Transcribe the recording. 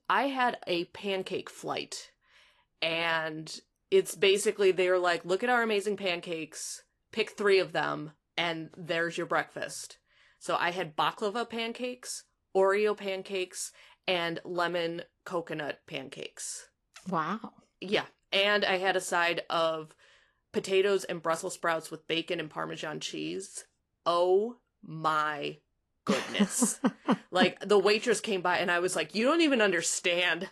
i had a pancake flight and it's basically they're like look at our amazing pancakes pick 3 of them and there's your breakfast. So I had baklava pancakes, Oreo pancakes and lemon coconut pancakes. Wow. Yeah, and I had a side of potatoes and Brussels sprouts with bacon and parmesan cheese. Oh my Goodness. Like the waitress came by and I was like, You don't even understand.